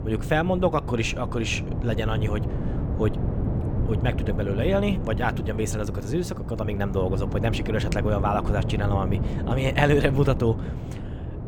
mondjuk felmondok, akkor is, akkor is legyen annyi, hogy, hogy hogy meg tudjak belőle élni, vagy át tudjam vészelni azokat az időszakokat, amíg nem dolgozok, vagy nem sikerül esetleg olyan vállalkozást csinálnom, ami, ami előre mutató.